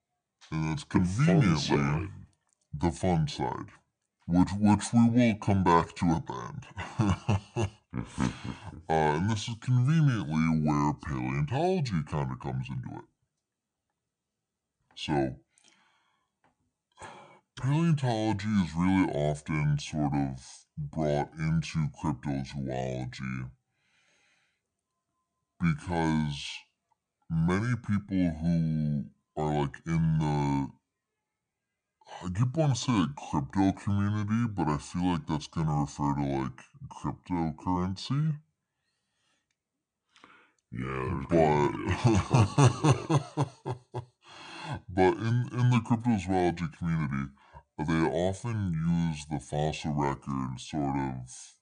and that's the conveniently fun the fun side, which which we will come back to at the end. uh, and this is conveniently where paleontology kind of comes into it. So. Paleontology is really often sort of brought into cryptozoology because many people who are like in the I keep want to say like crypto community, but I feel like that's going to refer to like cryptocurrency. Yeah, but but in in the cryptozoology community, they often use the fossil record sort of